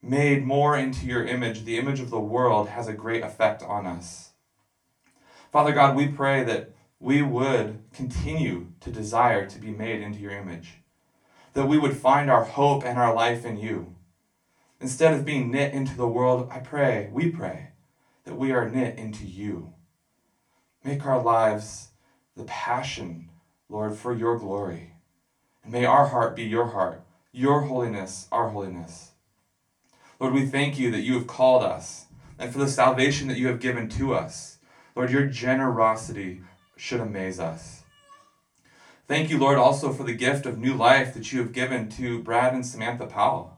made more into your image, the image of the world has a great effect on us. Father God, we pray that we would continue to desire to be made into your image, that we would find our hope and our life in you. Instead of being knit into the world, I pray, we pray that we are knit into you. make our lives the passion, lord, for your glory. and may our heart be your heart, your holiness, our holiness. lord, we thank you that you have called us and for the salvation that you have given to us. lord, your generosity should amaze us. thank you, lord, also for the gift of new life that you have given to brad and samantha powell.